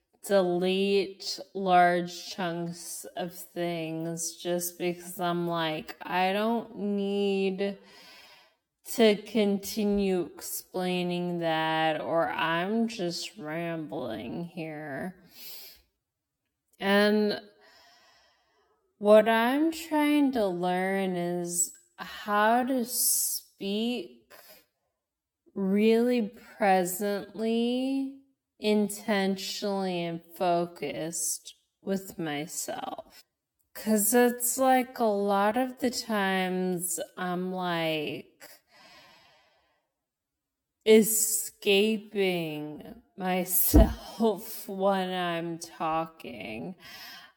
delete large chunks of things just because I'm like I don't need to continue explaining that or I'm just rambling here. And what I'm trying to learn is how to speak really presently, intentionally and focused with myself. Cuz it's like a lot of the times I'm like escaping myself when I'm talking.